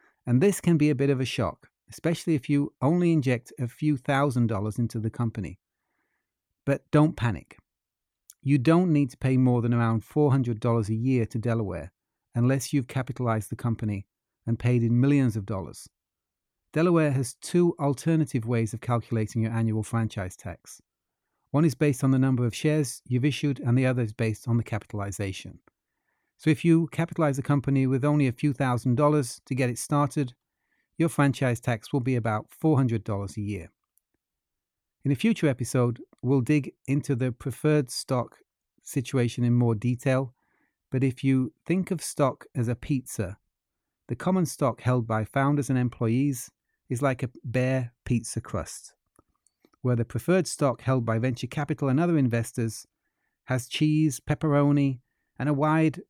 and this can be a bit of a shock, especially if you only inject a few thousand dollars into the company. But don't panic. You don't need to pay more than around $400 a year to Delaware unless you've capitalized the company. And paid in millions of dollars. Delaware has two alternative ways of calculating your annual franchise tax. One is based on the number of shares you've issued, and the other is based on the capitalization. So, if you capitalize a company with only a few thousand dollars to get it started, your franchise tax will be about $400 a year. In a future episode, we'll dig into the preferred stock situation in more detail, but if you think of stock as a pizza, the common stock held by founders and employees is like a bare pizza crust, where the preferred stock held by venture capital and other investors has cheese, pepperoni, and a wide